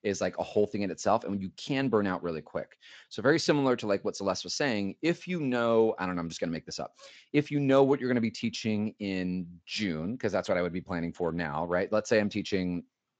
is like a whole thing in itself. And you can burn out really quick. So, very similar to like what Celeste was saying, if you know, I don't know, I'm just gonna make this up. If you know what you're gonna be teaching in June, because that's what I would be planning for now, right? Let's say I'm teaching